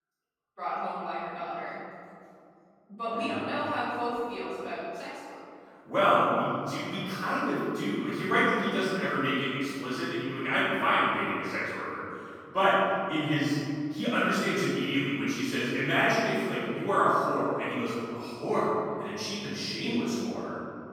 brought home by her daughter, but mm-hmm. we don't know how Quoth feels about sex work. Well, we do. We kind of do. Like you're right that he doesn't ever make it explicit that he'd be like, I'd be fine with dating a sex worker. But in his, he understands immediately when she says, Imagine if like you are a whore, and he goes, A whore and a cheap and shameless whore,